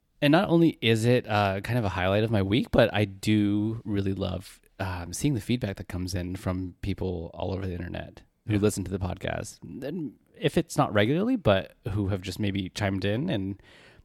And not only is it uh, kind of a highlight of my week, but I do really love um, seeing the feedback that comes in from people all over the internet who yeah. listen to the podcast. And if it's not regularly, but who have just maybe chimed in and